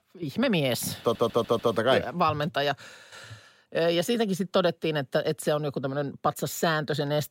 ihme mies, valmentaja. Ja siitäkin sitten todettiin, että, että, se on joku tämmöinen patsasääntö, sen